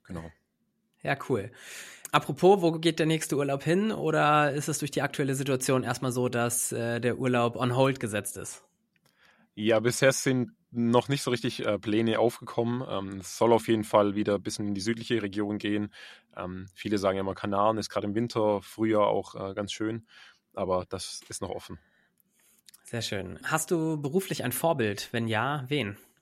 Genau. Ja, cool. Apropos, wo geht der nächste Urlaub hin? Oder ist es durch die aktuelle Situation erstmal so, dass äh, der Urlaub on hold gesetzt ist? Ja, bisher sind noch nicht so richtig äh, Pläne aufgekommen. Ähm, es soll auf jeden Fall wieder ein bisschen in die südliche Region gehen. Ähm, viele sagen ja immer, Kanaren ist gerade im Winter, Frühjahr auch äh, ganz schön, aber das ist noch offen. Sehr schön. Hast du beruflich ein Vorbild? Wenn ja, wen?